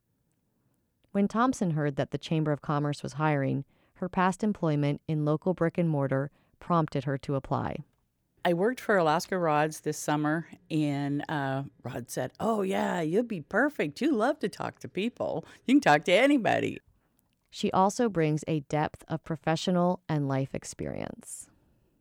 When Thompson heard that the Chamber of Commerce was hiring, her past employment in local brick and mortar. Prompted her to apply. I worked for Alaska Rods this summer, and uh, Rod said, "Oh yeah, you'd be perfect. You love to talk to people. You can talk to anybody." She also brings a depth of professional and life experience.